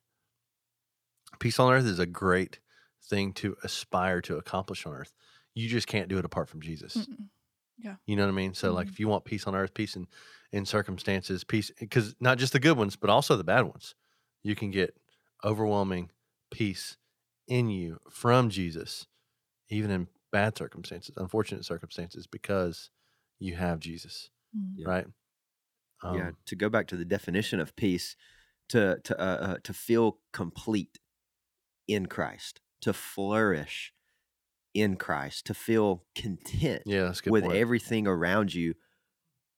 Peace on earth is a great thing to aspire to accomplish on earth. You just can't do it apart from Jesus. Mm-mm. Yeah, you know what I mean. So, mm-hmm. like, if you want peace on earth, peace in, in circumstances, peace because not just the good ones, but also the bad ones, you can get overwhelming peace in you from Jesus, even in bad circumstances unfortunate circumstances because you have Jesus mm-hmm. right yeah. Um, yeah to go back to the definition of peace to to uh, to feel complete in Christ to flourish in Christ to feel content yeah, with more. everything around you